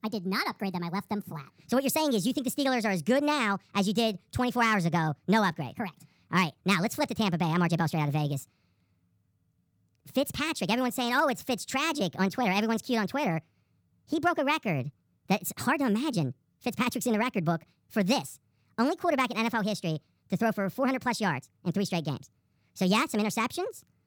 I did not upgrade them. I left them flat. So what you're saying is you think the Steelers are as good now as you did 24 hours ago. No upgrade. Correct. All right. Now let's flip to Tampa Bay. I'm RJ Bell straight out of Vegas. Fitzpatrick, everyone's saying, oh, it's Fitz tragic on Twitter. Everyone's cute on Twitter. He broke a record that it's hard to imagine. Fitzpatrick's in the record book for this only quarterback in NFL history to throw for four hundred plus yards in three straight games. So yeah, some interceptions.